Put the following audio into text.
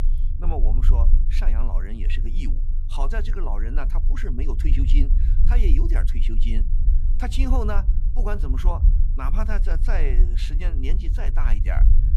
，那么我们说，赡养老人也是个义务。好在这个老人呢，他不是没有退休金，他也有点退休金。他今后呢，不管怎么说，哪怕他在再时间年纪再大一点